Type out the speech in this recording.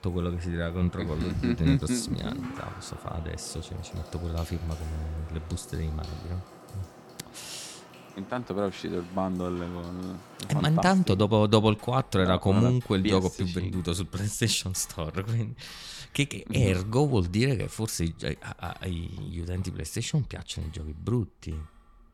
quello che si dirà contro, contro quello che dirà contro nei prossimi anni? posso fare adesso. Cioè, ci metto pure la firma come le buste dei maghi. No? No intanto però è uscito il bundle con eh, ma intanto dopo, dopo il 4 no, era comunque il gioco più venduto sul playstation store quindi, che, che ergo vuol dire che forse gli, gli utenti playstation piacciono i giochi brutti